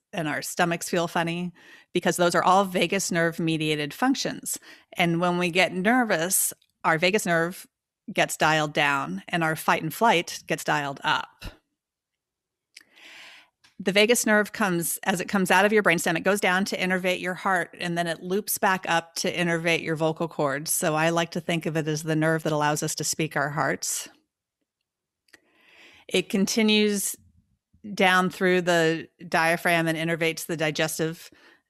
and our stomachs feel funny, because those are all vagus nerve mediated functions. And when we get nervous, our vagus nerve gets dialed down, and our fight and flight gets dialed up. The vagus nerve comes as it comes out of your brain stem, it goes down to innervate your heart and then it loops back up to innervate your vocal cords. So I like to think of it as the nerve that allows us to speak our hearts. It continues down through the diaphragm and innervates the digestive